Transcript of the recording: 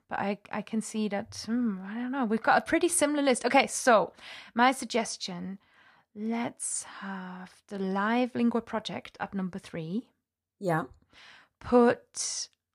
but I, I can see that, hmm, I don't know, we've got a pretty similar list. Okay, so my suggestion, let's have the Live Lingua project at number three. Yeah. Put